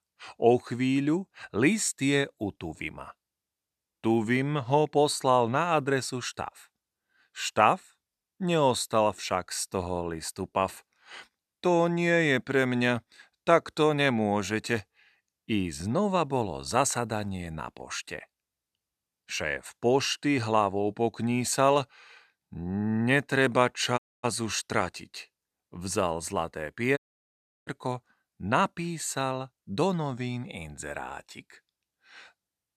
O chvíľu list je u Tuvima. Tuvim ho poslal na adresu štaf. Štaf? Neostal však z toho listu pav. To nie je pre mňa, tak to nemôžete. I znova bolo zasadanie na pošte. Šéf pošty hlavou poknísal, netreba čas už tratiť. Vzal zlaté pierko, napísal do novín inzerátik.